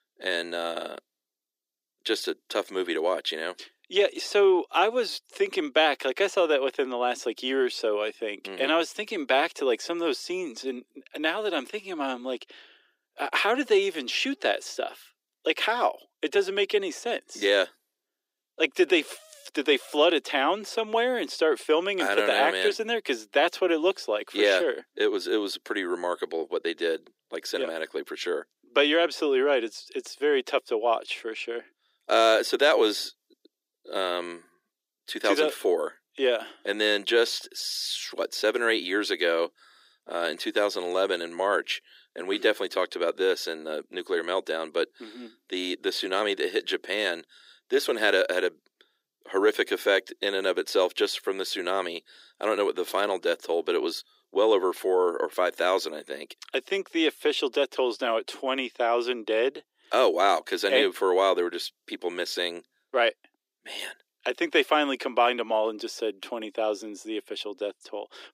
and uh, just a tough movie to watch, you know? yeah so i was thinking back like i saw that within the last like year or so i think mm-hmm. and i was thinking back to like some of those scenes and now that i'm thinking about them like uh, how did they even shoot that stuff like how it doesn't make any sense yeah like did they f- did they flood a town somewhere and start filming and I put the know, actors man. in there because that's what it looks like for yeah, sure it was it was pretty remarkable what they did like cinematically yeah. for sure but you're absolutely right it's it's very tough to watch for sure uh so that was um, 2004. Yeah, and then just what seven or eight years ago, uh in 2011, in March, and we mm-hmm. definitely talked about this and the nuclear meltdown. But mm-hmm. the the tsunami that hit Japan, this one had a had a horrific effect in and of itself just from the tsunami. I don't know what the final death toll, but it was well over four or five thousand. I think. I think the official death toll is now at twenty thousand dead. Oh wow! Because I and, knew for a while there were just people missing. Right. Man, I think they finally combined them all and just said 20,000 is the official death toll. The